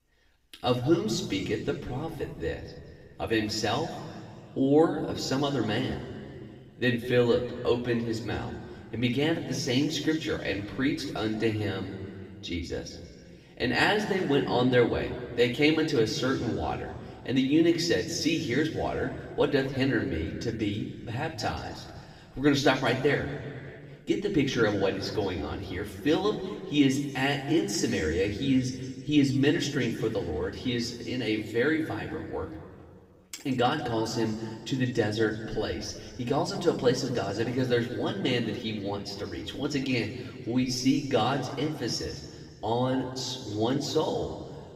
of whom speaketh the prophet this? Of himself or of some other man? Then Philip opened his mouth and began at the same scripture and preached unto him Jesus. And as they went on their way, they came unto a certain water, and the eunuch said, "See, here's water. What doth hinder me to be baptized?" We're going to stop right there. Get the picture of what is going on here. Philip, he is at, in Samaria. He is he is ministering for the Lord. He is in a very vibrant work, and God calls him to the desert place. He calls him to a place of Gaza because there's one man that he wants to reach. Once again, we see God's emphasis. On one soul,